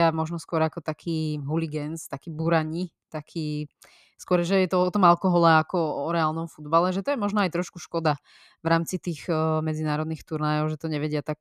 možno skôr ako taký huligens, taký burani, taký skôr, že je to o tom alkohole ako o reálnom futbale, že to je možno aj trošku škoda v rámci tých medzinárodných turnajov, že to nevedia